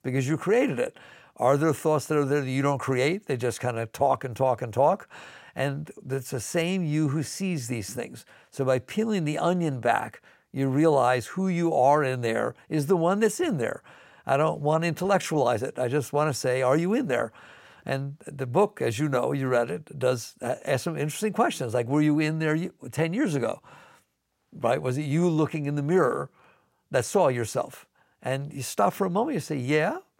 because you created it are there thoughts that are there that you don't create they just kind of talk and talk and talk and it's the same you who sees these things. So by peeling the onion back, you realize who you are in there is the one that's in there. I don't want to intellectualize it. I just want to say, are you in there? And the book, as you know, you read it, does ask some interesting questions like, were you in there 10 years ago? Right? Was it you looking in the mirror that saw yourself? And you stop for a moment, you say, yeah.